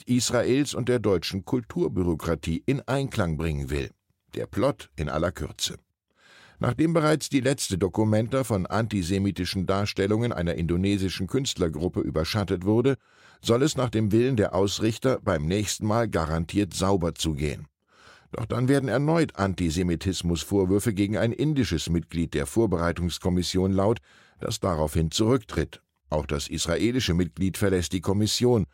Israels und der deutschen Kulturbürokratie in Einklang bringen will. Der Plot in aller Kürze. Nachdem bereits die letzte Dokumenta von antisemitischen Darstellungen einer indonesischen Künstlergruppe überschattet wurde, soll es nach dem Willen der Ausrichter beim nächsten Mal garantiert sauber zu gehen. Doch dann werden erneut Antisemitismusvorwürfe gegen ein indisches Mitglied der Vorbereitungskommission laut, das daraufhin zurücktritt. Auch das israelische Mitglied verlässt die Kommission.